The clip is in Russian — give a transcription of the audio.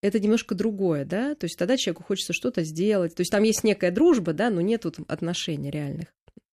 это немножко другое, да, то есть тогда человеку хочется что-то сделать, то есть там есть некая дружба, да, но нет вот отношений реальных,